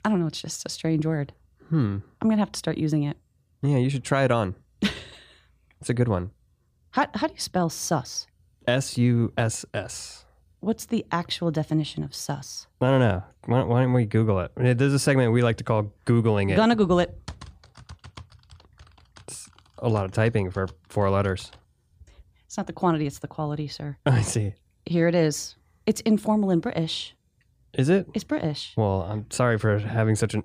I don't know. It's just a strange word. Hmm. I'm going to have to start using it. Yeah, you should try it on. it's a good one. How, how do you spell sus? S U S S. What's the actual definition of sus? I don't know. Why don't we Google it? There's a segment we like to call "googling gonna it." Gonna Google it. A lot of typing for four letters. It's not the quantity, it's the quality, sir. I see. Here it is. It's informal in British. Is it? It's British. Well, I'm sorry for having such an